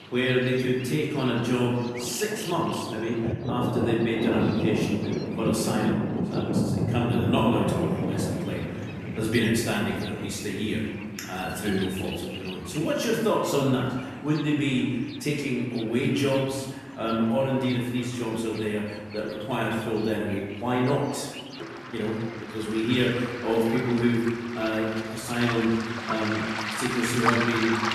Where they could take on a job six months maybe after they 've made their application for asylum, so that's to say currently they 're not allowed to work unless their claim has been outstanding for at least a year uh, through no fault of their own so what 's your thoughts on that? Would they be taking away jobs um, or indeed, if these jobs are there that require full then anyway, why not? You know, because we hear of people who've uh, asylum um, seekers who have been